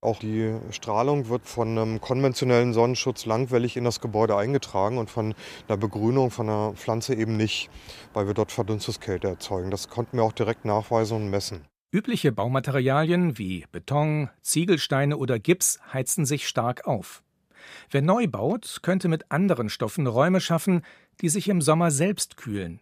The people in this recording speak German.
Auch die Strahlung wird von einem konventionellen Sonnenschutz langweilig in das Gebäude eingetragen und von der Begrünung von einer Pflanze eben nicht, weil wir dort Verdunstungskälte erzeugen. Das konnten wir auch direkt nachweisen und messen. Übliche Baumaterialien wie Beton, Ziegelsteine oder Gips heizen sich stark auf. Wer neu baut, könnte mit anderen Stoffen Räume schaffen, die sich im Sommer selbst kühlen.